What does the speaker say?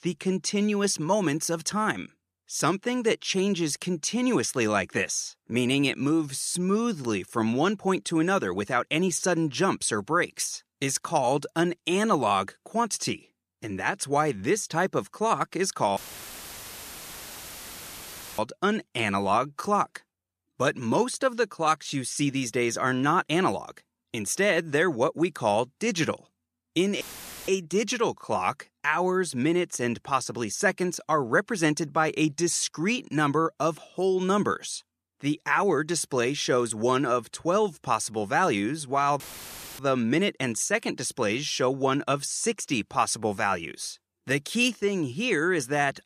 the continuous moments of time. Something that changes continuously like this, meaning it moves smoothly from one point to another without any sudden jumps or breaks, is called an analog quantity. And that's why this type of clock is called an analog clock. But most of the clocks you see these days are not analog. Instead, they're what we call digital. In a digital clock, hours, minutes, and possibly seconds are represented by a discrete number of whole numbers. The hour display shows one of 12 possible values, while the minute and second displays show one of 60 possible values. The key thing here is that